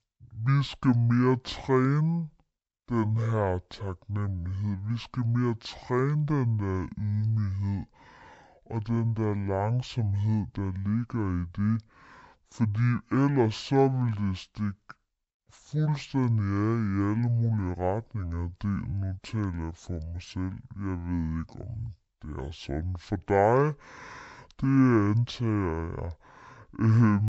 vi skal mere træne den her taknemmelighed. Vi skal mere træne den der ydmyghed og den der langsomhed, der ligger i det. Fordi ellers så vil det stikke fuldstændig af i alle mulige retninger. Det, nu taler jeg for mig selv. Jeg ved ikke, om det er sådan for dig. Det antager jeg. Øh,